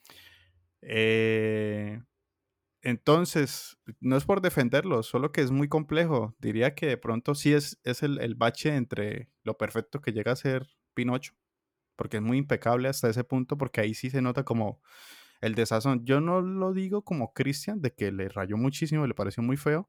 Eh, entonces, no es por defenderlo, solo que es muy complejo. Diría que de pronto sí es, es el, el bache entre lo perfecto que llega a ser Pinocho, porque es muy impecable hasta ese punto, porque ahí sí se nota como el desazón. Yo no lo digo como Christian, de que le rayó muchísimo, le pareció muy feo,